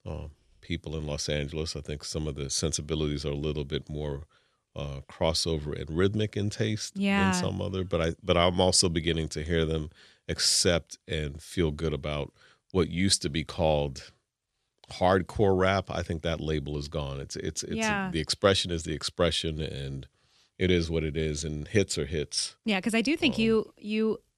uh, people in Los Angeles, I think some of the sensibilities are a little bit more uh, crossover and rhythmic in taste than some other. But I, but I'm also beginning to hear them accept and feel good about what used to be called hardcore rap I think that label is gone it's it's it's yeah. the expression is the expression and it is what it is and hits are hits Yeah cuz I do think oh. you you